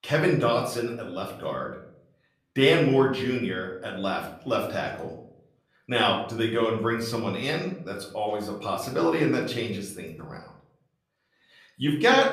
Kevin Dotson at left guard, Dan Moore Jr. at left left tackle. Now, do they go and bring someone in? That's always a possibility, and that changes things around. You've got